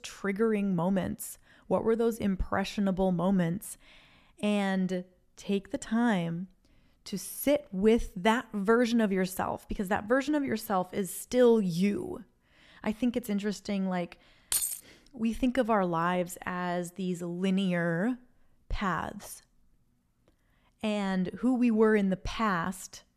triggering moments? What were those impressionable moments? And take the time. To sit with that version of yourself because that version of yourself is still you. I think it's interesting, like, we think of our lives as these linear paths, and who we were in the past